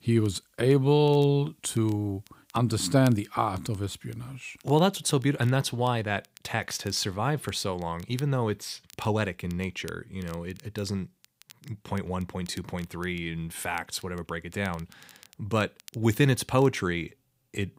he was able to understand the art of espionage. Well, that's what's so beautiful, and that's why that text has survived for so long. Even though it's poetic in nature, you know, it, it doesn't point one, point two, point three in facts, whatever. Break it down, but within its poetry. It